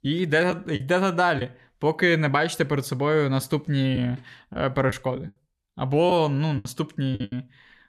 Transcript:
і йдете, йдете далі, поки не бачите перед собою наступні перешкоди. Або ну, наступні